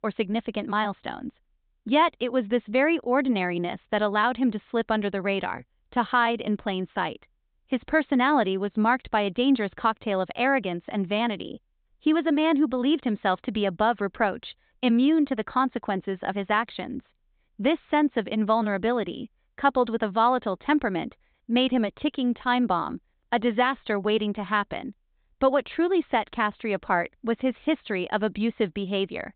or significant milestones. Yet it was this very ordinariness that allowed him to slip under the radar, to hide in plain sight. His personality was marked by a dangerous cocktail of arrogance and vanity. He was a man who believed himself to be above reproach, immune to the consequences of his actions. This sense of invulnerability, coupled with a volatile temperament, made him a ticking time bomb, a disaster waiting to happen. But what truly set Castri apart was his history of abusive behavior.